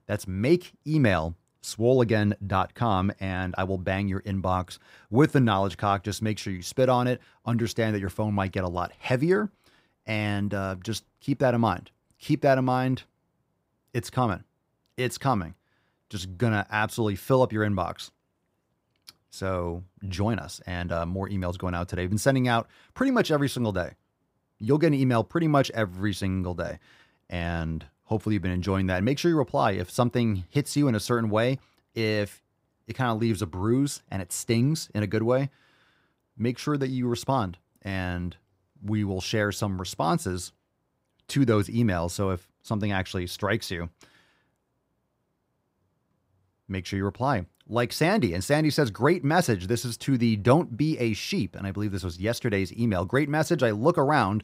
that's makeemailswoleagain.com. and i will bang your inbox with the knowledge cock just make sure you spit on it understand that your phone might get a lot heavier and uh, just keep that in mind keep that in mind it's coming it's coming just gonna absolutely fill up your inbox so join us and uh, more emails going out today I've been sending out pretty much every single day You'll get an email pretty much every single day. And hopefully, you've been enjoying that. And make sure you reply. If something hits you in a certain way, if it kind of leaves a bruise and it stings in a good way, make sure that you respond. And we will share some responses to those emails. So if something actually strikes you, make sure you reply like Sandy and Sandy says great message this is to the don't be a sheep and i believe this was yesterday's email great message i look around